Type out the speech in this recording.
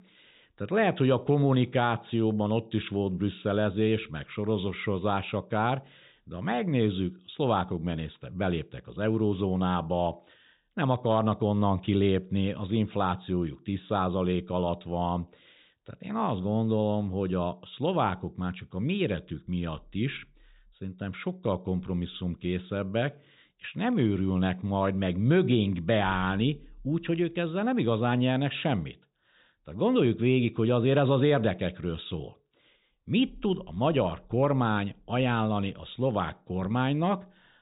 Tehát lehet, hogy a kommunikációban ott is volt brüsszelezés, meg sorozósozás akár, de ha megnézzük, a szlovákok menésztek, beléptek az eurózónába, nem akarnak onnan kilépni, az inflációjuk 10% alatt van. Tehát én azt gondolom, hogy a szlovákok már csak a méretük miatt is szerintem sokkal kompromisszumkészebbek, és nem őrülnek majd meg mögénk beállni, úgyhogy ők ezzel nem igazán nyernek semmit. Tehát gondoljuk végig, hogy azért ez az érdekekről szól. Mit tud a magyar kormány ajánlani a szlovák kormánynak,